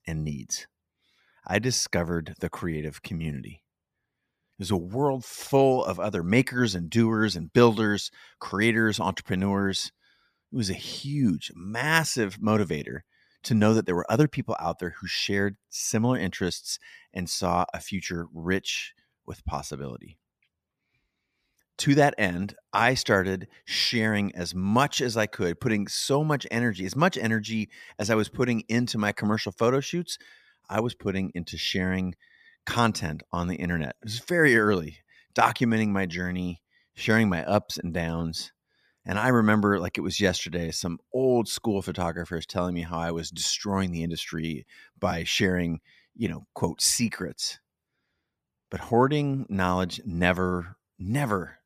and needs. I discovered the creative community. It was a world full of other makers and doers and builders, creators, entrepreneurs. It was a huge, massive motivator to know that there were other people out there who shared similar interests and saw a future rich with possibility. To that end, I started sharing as much as I could, putting so much energy, as much energy as I was putting into my commercial photo shoots, I was putting into sharing. Content on the internet. It was very early, documenting my journey, sharing my ups and downs. And I remember, like it was yesterday, some old school photographers telling me how I was destroying the industry by sharing, you know, quote, secrets. But hoarding knowledge never, never